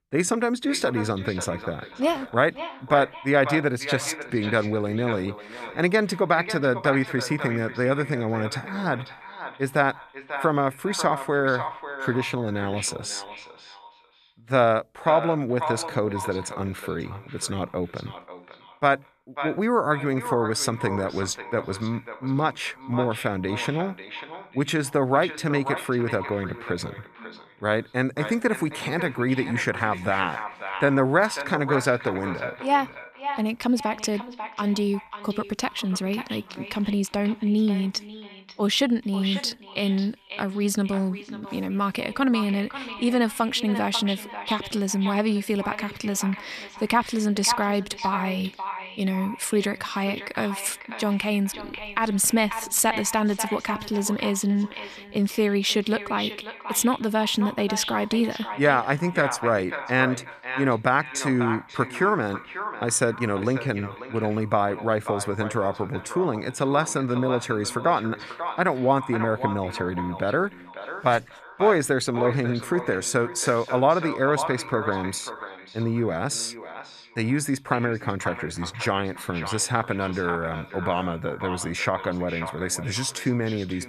They sometimes do studies on things like that. Yeah. Right? But the idea that it's just being done willy-nilly. And again to go back to the W3C thing that the other thing I wanted to add is that from a free software traditional analysis, the problem with this code is that it's unfree, that it's not open. But what we were arguing for was something that was that was m- much more foundational, which is the right to make it free without going to prison, mm. right? And I think that if we can't agree that you should have that, then the rest kind of goes out the window. Yeah, and it comes back to undue corporate protections, right? Like companies don't need, or shouldn't need, in a reasonable, you know, market economy and an, even a functioning version of capitalism. Wherever you feel about capitalism, the capitalism described by, you know, Friedrich Hayek, of John Keynes, Adam Smith set the standards of what capitalism is and, in theory, should look like. It's not the version that they described either. Yeah, I think that's right. And you know, back to procurement. I said, you know, Lincoln would only buy rifles with interoperable tooling. It's a lesson the military's forgotten. I don't want the American military to be better, but boy, is there some low-hanging fruit there. So, so a lot of the aerospace programs in the U.S. they use these primary contractors, these giant firms. This happened under um, Obama. The, there was these shotgun weddings where they said, there's just too many of